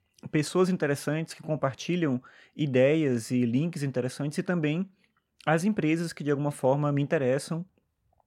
Pessoas interessantes que compartilham ideias e links interessantes, e também as empresas que de alguma forma me interessam.